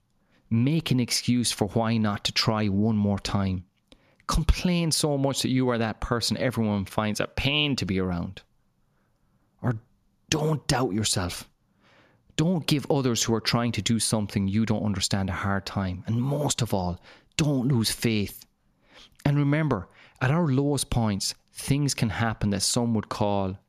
Make an excuse for why not to try one more time. Complain so much that you are that person everyone finds a pain to be around. Or don't doubt yourself. Don't give others who are trying to do something you don't understand a hard time. And most of all, don't lose faith. And remember, at our lowest points, things can happen that some would call